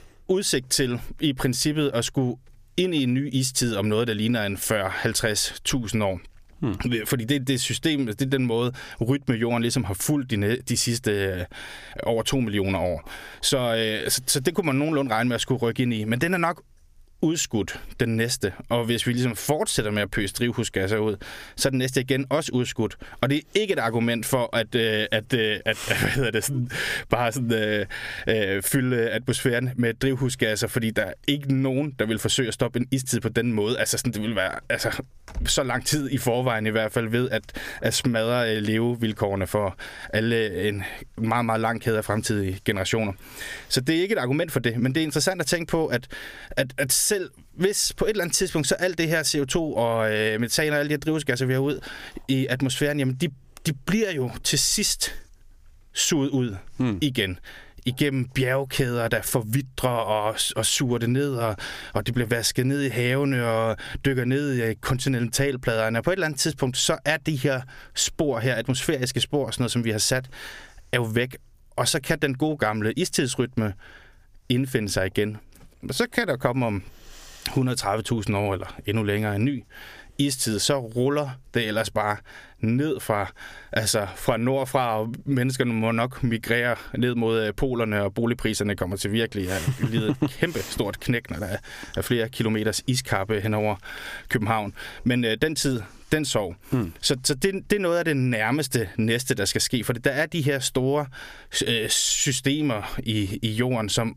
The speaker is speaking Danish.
udsigt til i princippet at skulle ind i en ny istid om noget, der ligner en før 50000 år. Hmm. Fordi det er det systemet, det er den måde, jorden ligesom har fulgt de, de sidste øh, over 2 millioner år. Så, øh, så, så det kunne man nogenlunde regne med at skulle rykke ind i, men den er nok udskudt den næste, og hvis vi ligesom fortsætter med at pøse drivhusgasser ud, så er den næste igen også udskudt. Og det er ikke et argument for, at, at, at, at, at hvad hedder det? Sådan, bare sådan, uh, uh, fylde atmosfæren med drivhusgasser, fordi der er ikke nogen, der vil forsøge at stoppe en istid på den måde. Altså, sådan, det vil være altså, så lang tid i forvejen, i hvert fald ved at, at smadre levevilkårene for alle en meget, meget lang kæde af fremtidige generationer. Så det er ikke et argument for det, men det er interessant at tænke på, at at, at selv hvis på et eller andet tidspunkt, så alt det her CO2 og øh, metan og alle de her drivhusgasser, vi har ud i atmosfæren, jamen de, de bliver jo til sidst suget ud mm. igen Igennem bjergkæder, der forvitrer og, og suger det ned, og, og det bliver vasket ned i havene og dykker ned i kontinentalpladerne. Og på et eller andet tidspunkt, så er de her spor, her, atmosfæriske spor, og sådan noget som vi har sat, er jo væk, og så kan den gode gamle istidsrytme indfinde sig igen. Så kan der komme om 130.000 år eller endnu længere en ny istid. Så ruller det ellers bare ned fra, altså fra nordfra, og menneskerne må nok migrere ned mod Polerne, og boligpriserne kommer til virkelig at lide et kæmpe stort knæk, når der er flere kilometer iskappe hen over København. Men den tid, den sov. Mm. Så, så det, det er noget af det nærmeste næste, der skal ske, for der er de her store systemer i, i jorden, som,